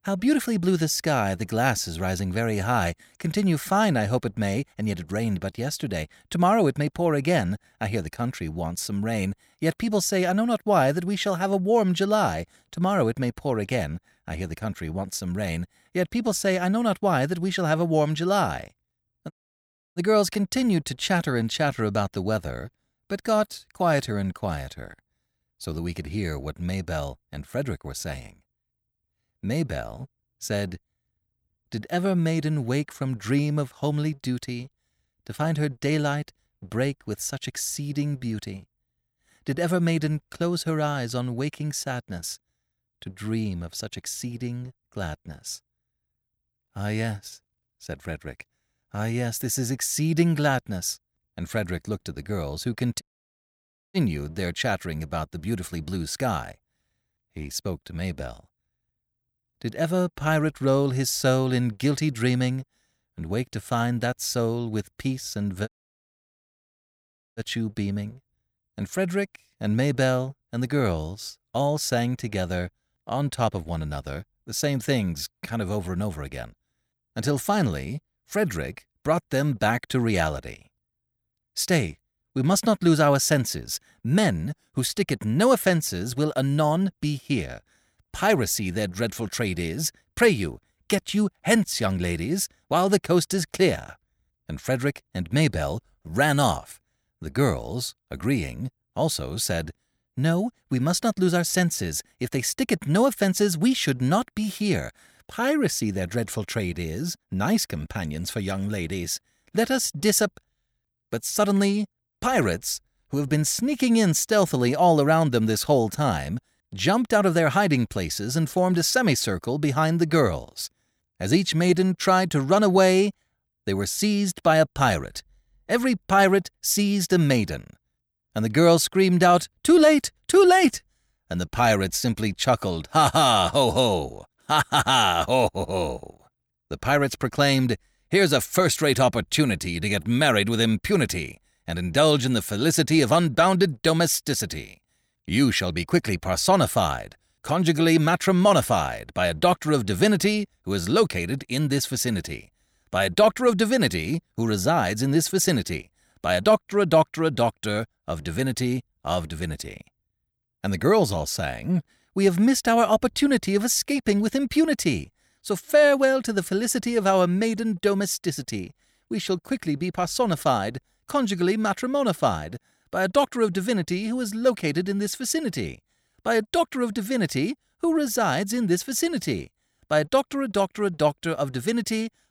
how beautifully blue the sky! The glass is rising very high. Continue fine, I hope it may, and yet it rained but yesterday. Tomorrow it may pour again, I hear the country wants some rain, yet people say I know not why that we shall have a warm July. Tomorrow it may pour again, I hear the country wants some rain, yet people say I know not why that we shall have a warm July. And the girls continued to chatter and chatter about the weather, but got quieter and quieter, so that we could hear what Mabel and Frederick were saying. Mabel. Said, Did ever maiden wake from dream of homely duty, To find her daylight break with such exceeding beauty? Did ever maiden close her eyes on waking sadness, To dream of such exceeding gladness? Ah, yes, said Frederick. Ah, yes, this is exceeding gladness. And Frederick looked at the girls, Who continued their chattering about the beautifully blue sky. He spoke to Maybell. Did ever pirate roll his soul in guilty dreaming, And wake to find that soul with peace and virtue beaming? And Frederick and Maybelle and the girls All sang together, on top of one another, The same things, kind of over and over again. Until finally, Frederick brought them back to reality. Stay, we must not lose our senses. Men who stick at no offenses Will anon be here. Piracy their dreadful trade is. Pray you. Get you hence, young ladies, while the coast is clear. And Frederick and Maybelle ran off. The girls, agreeing, also said, No, we must not lose our senses. If they stick at no offences, we should not be here. Piracy their dreadful trade is, nice companions for young ladies. Let us disap But suddenly pirates, who have been sneaking in stealthily all around them this whole time, jumped out of their hiding places and formed a semicircle behind the girls. As each maiden tried to run away, they were seized by a pirate. Every pirate seized a maiden. And the girl screamed out, Too late, too late and the pirates simply chuckled, Ha ha ho ho. Ha ha, ha ho, ho ho The pirates proclaimed, Here's a first rate opportunity to get married with impunity and indulge in the felicity of unbounded domesticity. You shall be quickly personified Conjugally matrimonified by a doctor of divinity who is located in this vicinity. By a doctor of divinity who resides in this vicinity. By a doctor, a doctor, a doctor of divinity, of divinity. And the girls all sang, We have missed our opportunity of escaping with impunity. So farewell to the felicity of our maiden domesticity. We shall quickly be personified, conjugally matrimonified, by a doctor of divinity who is located in this vicinity. By a Doctor of Divinity who resides in this vicinity. By a Doctor, a Doctor, a Doctor of Divinity,